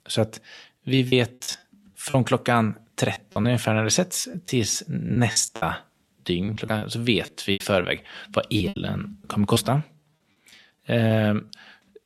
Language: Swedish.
Så att vi vet från klockan 13 ungefär när det sätts tills nästa dygn, klockan, så vet vi i förväg vad elen kommer kosta. Eh,